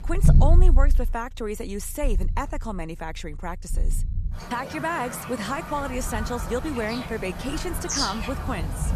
Quince only works with factories that use safe and ethical manufacturing practices pack your bags with high quality essentials you'll be wearing for vacations to come with quince